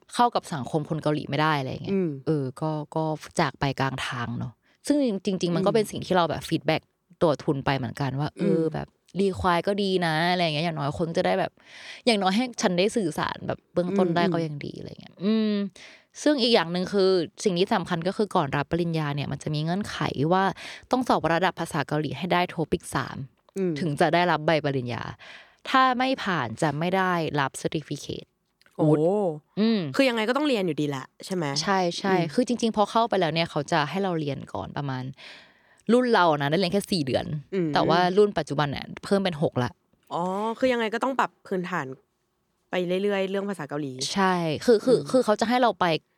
บเข้ากับสังคมคนเกาหลีไม่ได้อะไรอย่างเงี้ยเออก็ก็จากไปกลางทางเนาะซ <to ึ่งจริงๆมันก็เป็นสิ่งที่เราแบบฟีดแบ็ k ตัวทุนไปเหมือนกันว่าเออแบบรีควายก็ดีนะอะไรเงี้ยอย่างน้อยคนจะได้แบบอย่างน้อยให้ฉันได้สื่อสารแบบเบื้องต้นได้ก็ยังดีอะไรเงี้ยอืมซึ่งอีกอย่างหนึ่งคือสิ่งนี้สําคัญก็คือก่อนรับปริญญาเนี่ยมันจะมีเงื่อนไขว่าต้องสอบระดับภาษาเกาหลีให้ได้โทปิก3ถึงจะได้รับใบปริญญาถ้าไม่ผ่านจะไม่ได้รับซิฟิเคตโอ้คือยังไงก็ต้องเรียนอยู่ดีละใช่ไหมใช่ใช่คือจริงๆพอเข้าไปแล้วเนี่ยเขาจะให้เราเรียนก่อนประมาณรุ่นเรานะเรียนแค่สี่เดือนแต่ว่ารุ่นปัจจุบันน่ะเพิ่มเป็นหกละอ๋อคือยังไงก็ต้องปรับพื้นฐานไปเรื่อยๆเรื่องภาษาเกาหลีใช่คือคือคือเขาจะให้เราไป